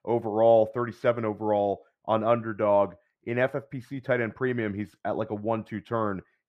overall, 37 overall on underdog. In FFPC tight end premium, he's at like a one two turn.